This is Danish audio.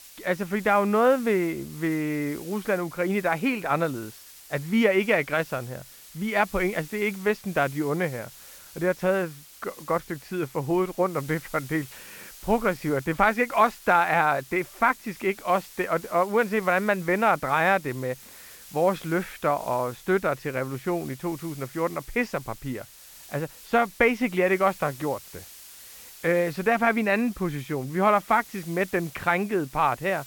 Altså, fordi der er jo noget ved, ved, Rusland og Ukraine, der er helt anderledes. At vi er ikke er aggressoren her. Vi er på en, altså, det er ikke Vesten, der er de onde her. Og det har taget et godt stykke tid at få hovedet rundt om det for en del Progressivt. Det er faktisk ikke os, der er... Det er faktisk ikke os. Det, og, og uanset, hvordan man vender og drejer det med vores løfter og støtter til revolutionen i 2014 og pisser papir. Altså, så basically er det ikke os, der har gjort det. Så derfor er vi i en anden position. Vi holder faktisk med den krænkede part her,